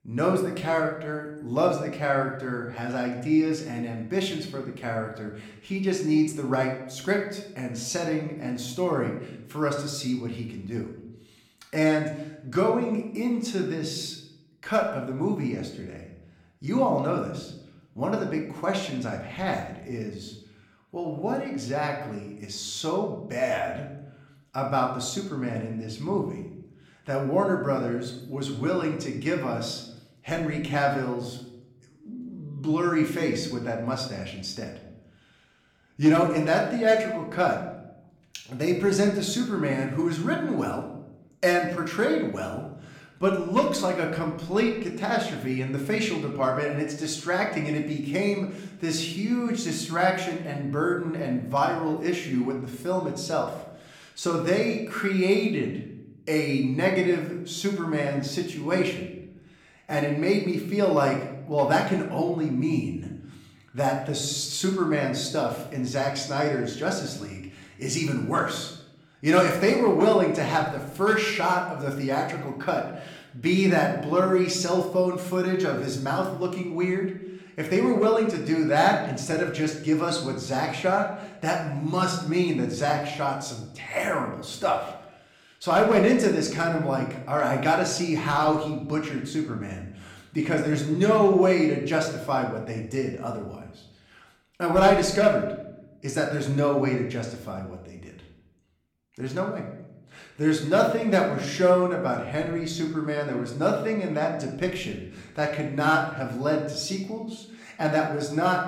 knows the character, loves the character, has ideas and ambitions for the character. He just needs the right script and setting and story for us to see what he can do. And going into this cut of the movie yesterday, you all know this. One of the big questions I've had is well, what exactly is so bad? About the Superman in this movie, that Warner Brothers was willing to give us Henry Cavill's blurry face with that mustache instead. You know, in that theatrical cut, they present a Superman who is written well. And portrayed well, but looks like a complete catastrophe in the facial department, and it's distracting, and it became this huge distraction and burden and viral issue with the film itself. So they created a negative Superman situation, and it made me feel like, well, that can only mean that the Superman stuff in Zack Snyder's Justice League is even worse. You know, if they were willing to have the first shot of the theatrical cut be that blurry cell phone footage of his mouth looking weird, if they were willing to do that instead of just give us what Zach shot, that must mean that Zack shot some terrible stuff. So I went into this kind of like, all right, I got to see how he butchered Superman because there's no way to justify what they did otherwise. And what I discovered is that there's no way to justify what they did. There's no way. There's nothing that was shown about Henry Superman, there was nothing in that depiction that could not have led to sequels and that was not